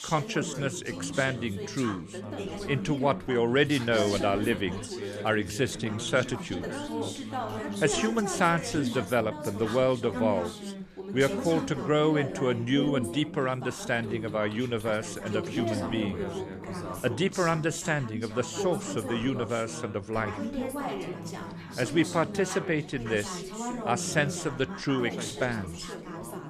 consciousness expanding truths into what we already know and are living, our existing certitudes. As human sciences develop and the world evolves, we are called to grow into a new and deeper understanding of our universe and of human beings, a deeper understanding of the source of the universe and of life. As we participate in this, our sense of the true expands.